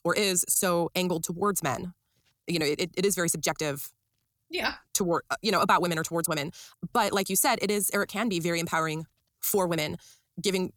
or is so angled towards men you know it it, it is very subjective yeah toward you know about women or towards women but like you said, it is or it can be very empowering for women, giving